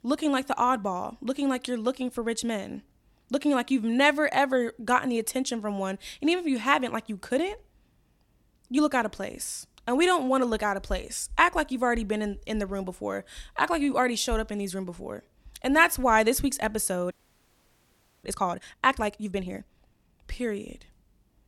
Looking like the oddball, looking like you're looking for rich men, looking like you've never ever gotten the attention from one, and even if you haven't, like you couldn't, you look out of place. And we don't wanna look out of place. Act like you've already been in, in the room before, act like you've already showed up in these rooms before. And that's why this week's episode is called Act Like You've Been Here, period.